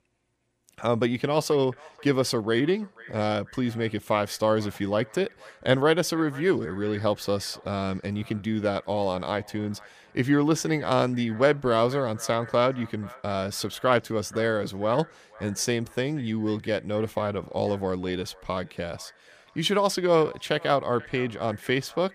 Um, but you can also give us a rating. Uh, please make it five stars if you liked it and write us a review it really helps us um, and you can do that all on itunes if you're listening on the web browser on soundcloud you can uh, subscribe to us there as well and same thing you will get notified of all of our latest podcasts you should also go check out our page on